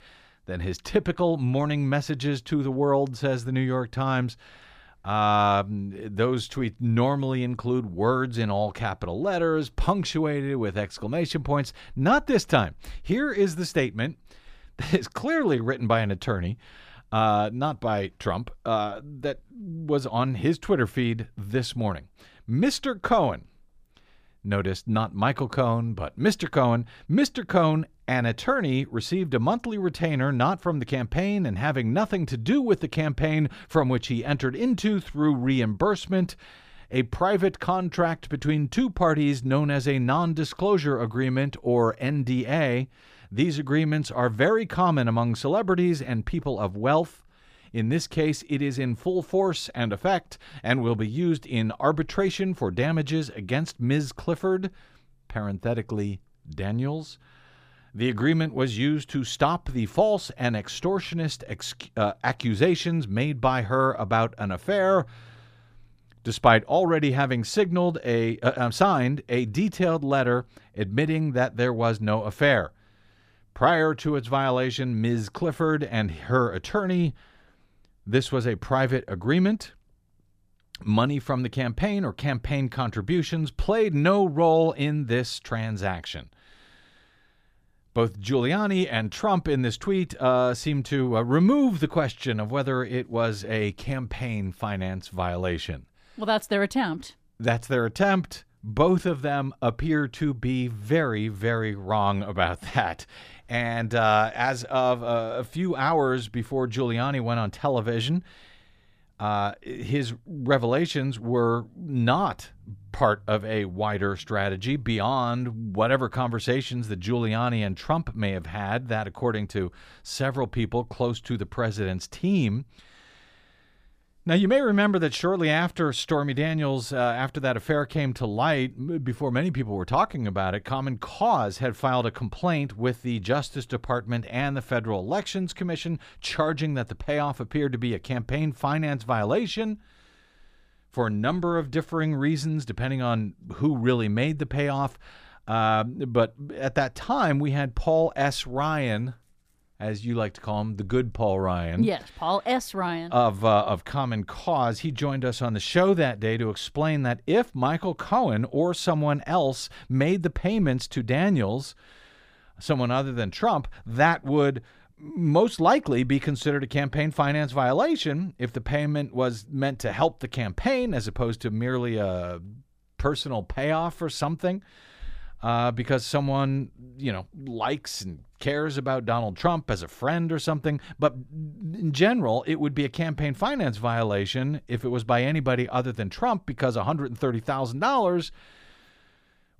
than his typical morning messages to the world, says the New York Times. Uh, those tweets normally include words in all capital letters punctuated with exclamation points not this time. Here is the statement that is clearly written by an attorney uh not by Trump uh that was on his Twitter feed this morning. Mr. Cohen notice not Michael cohen but Mr. Cohen Mr. cohen an attorney received a monthly retainer not from the campaign and having nothing to do with the campaign from which he entered into through reimbursement a private contract between two parties known as a non disclosure agreement or NDA. These agreements are very common among celebrities and people of wealth. In this case, it is in full force and effect and will be used in arbitration for damages against Ms. Clifford, parenthetically, Daniels. The agreement was used to stop the false and extortionist ex- uh, accusations made by her about an affair, despite already having signaled uh, signed a detailed letter admitting that there was no affair. Prior to its violation, Ms. Clifford and her attorney, this was a private agreement. Money from the campaign or campaign contributions played no role in this transaction. Both Giuliani and Trump in this tweet uh, seem to uh, remove the question of whether it was a campaign finance violation. Well, that's their attempt. That's their attempt. Both of them appear to be very, very wrong about that. And uh, as of a few hours before Giuliani went on television, uh, his revelations were not. Part of a wider strategy beyond whatever conversations that Giuliani and Trump may have had, that according to several people close to the president's team. Now, you may remember that shortly after Stormy Daniels, uh, after that affair came to light, before many people were talking about it, Common Cause had filed a complaint with the Justice Department and the Federal Elections Commission, charging that the payoff appeared to be a campaign finance violation. For a number of differing reasons, depending on who really made the payoff, uh, but at that time we had Paul S. Ryan, as you like to call him, the good Paul Ryan. Yes, Paul S. Ryan of uh, of Common Cause. He joined us on the show that day to explain that if Michael Cohen or someone else made the payments to Daniels, someone other than Trump, that would. Most likely be considered a campaign finance violation if the payment was meant to help the campaign as opposed to merely a personal payoff or something uh, because someone, you know, likes and cares about Donald Trump as a friend or something. But in general, it would be a campaign finance violation if it was by anybody other than Trump because $130,000